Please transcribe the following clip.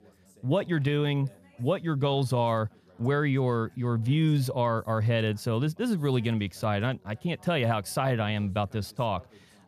what you're doing what your goals are where your, your views are, are headed so this, this is really going to be exciting I, I can't tell you how excited i am about this talk